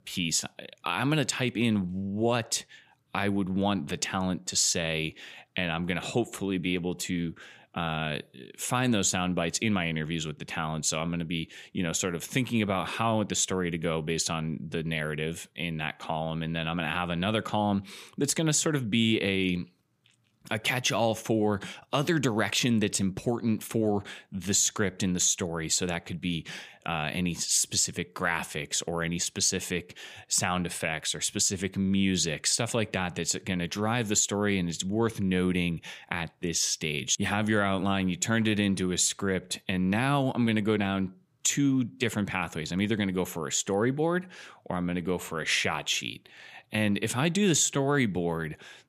piece, I'm going to type in what I would want the talent to say, and I'm going to hopefully be able to. Uh, find those sound bites in my interviews with the talent. So I'm going to be, you know, sort of thinking about how the story to go based on the narrative in that column. And then I'm going to have another column that's going to sort of be a a catch all for other direction that's important for the script in the story. So, that could be uh, any specific graphics or any specific sound effects or specific music, stuff like that that's going to drive the story and is worth noting at this stage. You have your outline, you turned it into a script, and now I'm going to go down two different pathways. I'm either going to go for a storyboard or I'm going to go for a shot sheet. And if I do the storyboard,